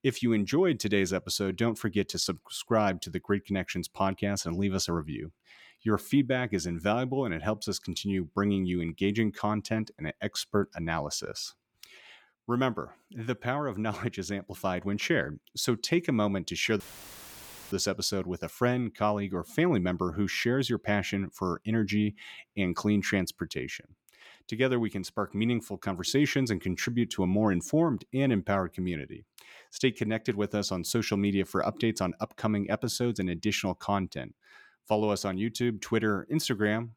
If you enjoyed today's episode, don't forget to subscribe to the Great Connections podcast and leave us a review. Your feedback is invaluable and it helps us continue bringing you engaging content and expert analysis. Remember, the power of knowledge is amplified when shared. So take a moment to share this episode with a friend, colleague, or family member who shares your passion for energy and clean transportation. Together, we can spark meaningful conversations and contribute to a more informed and empowered community. Stay connected with us on social media for updates on upcoming episodes and additional content. Follow us on YouTube, Twitter, Instagram,